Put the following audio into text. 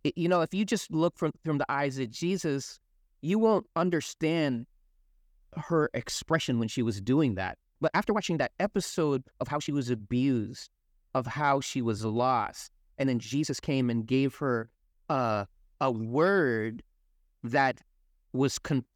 it, you know if you just look from from the eyes of jesus you won't understand her expression when she was doing that but after watching that episode of how she was abused of how she was lost and then Jesus came and gave her a a word that was